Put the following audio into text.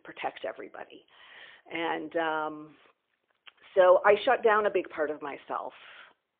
protect everybody and um, so i shut down a big part of myself